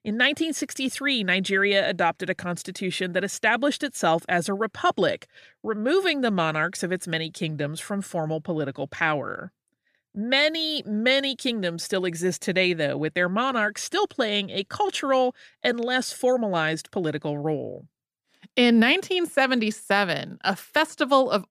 Nigeria adopted a constitution that established itself as a republic, removing the monarchs of its many kingdoms from formal political power. Many many kingdoms still exist today though with their monarchs still playing a cultural and less formalized political role. In 1977, a festival of